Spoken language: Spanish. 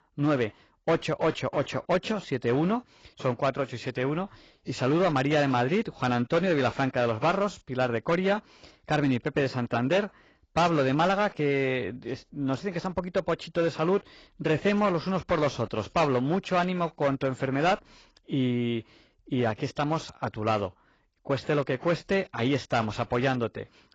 y saludo a María de Madrid, Juan Antonio de Vilafranca de los Barros, Pilar de Coria, Carmen y Pepe de Santander, Pablo de Málaga que nos dicen que está un poquito pochito de salud, recemos los unos por los otros. Pablo, mucho ánimo con tu enfermedad y, y aquí estamos a tu lado. Cueste lo que cueste, ahí estamos apoyándote.